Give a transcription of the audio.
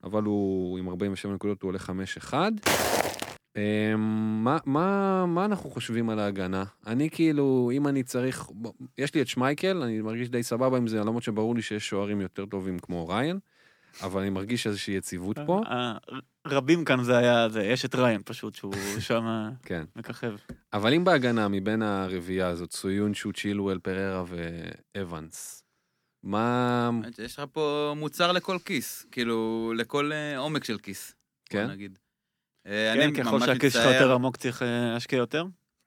אבל הוא עם 47 נקודות, הוא עולה 5-1. Um, מה מה מה אנחנו חושבים על ההגנה אני כאילו אם אני צריך ב, יש לי את שמייקל אני מרגיש די סבבה עם זה למרות לא שברור לי שיש שוערים יותר טובים כמו ריין. אבל אני מרגיש איזושהי יציבות פה. רבים כאן זה היה זה יש את ריין פשוט שהוא שם כן. מככב אבל אם בהגנה מבין הרביעייה הזאת סויון שהוא צ'ילואל פררה ואבנס מה יש לך פה מוצר לכל כיס כאילו לכל עומק של כיס. כן? כן, ככל שהכיס שלך יותר עמוק צריך להשקיע יותר?